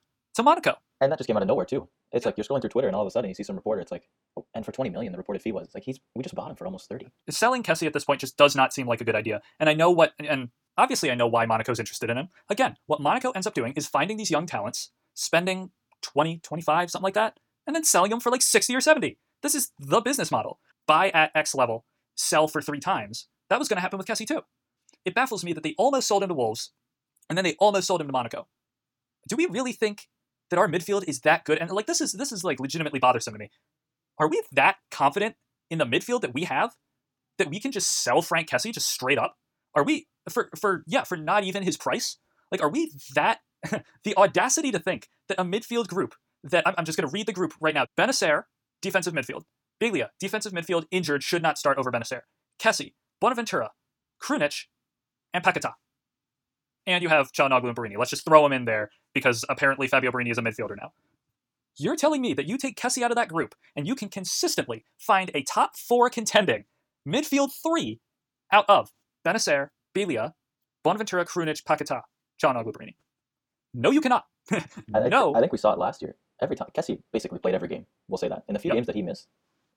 to Monaco. And that just came out of nowhere, too. It's yeah. like you're scrolling through Twitter, and all of a sudden you see some reporter. It's like. And for 20 million, the reported fee was like he's, we just bought him for almost 30. Selling Kessie at this point just does not seem like a good idea. And I know what, and obviously I know why Monaco's interested in him. Again, what Monaco ends up doing is finding these young talents, spending 20, 25, something like that, and then selling them for like 60 or 70. This is the business model. Buy at X level, sell for three times, that was gonna happen with Kessie too. It baffles me that they almost sold him to Wolves, and then they almost sold him to Monaco. Do we really think that our midfield is that good? And like this is this is like legitimately bothersome to me. Are we that confident in the midfield that we have? that we can just sell Frank Kessié just straight up are we for for yeah for not even his price like are we that the audacity to think that a midfield group that I'm, I'm just going to read the group right now Benacer defensive midfield Biglia defensive midfield injured should not start over Benacer Kessi Bonaventura Krunic and Pakata. and you have Chalouglu and Barini. Let's just throw them in there, because apparently Fabio Barini is a midfielder now. You're telling me that you take Kessie out of that group, and you can consistently find a top four contending midfield three out of Benacer, Belia, Bonaventura, Krunic, Pacata. Sean No, you cannot. no, I think we saw it last year. Every time, Kessie basically played every game. We'll say that. In the few yep. games that he missed,